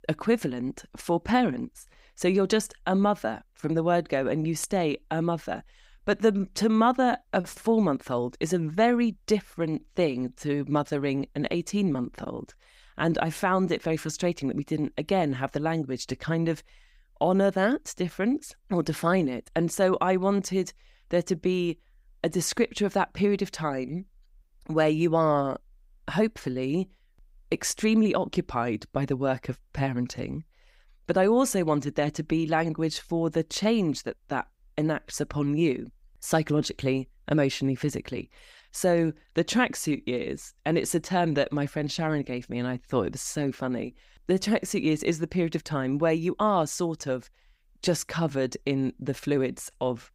equivalent for parents. So, you're just a mother from the word go, and you stay a mother. But the, to mother a four month old is a very different thing to mothering an 18 month old. And I found it very frustrating that we didn't, again, have the language to kind of honor that difference or define it. And so I wanted there to be a descriptor of that period of time where you are hopefully extremely occupied by the work of parenting. But I also wanted there to be language for the change that that enacts upon you psychologically, emotionally, physically. So the tracksuit years, and it's a term that my friend Sharon gave me, and I thought it was so funny. The tracksuit years is, is the period of time where you are sort of just covered in the fluids of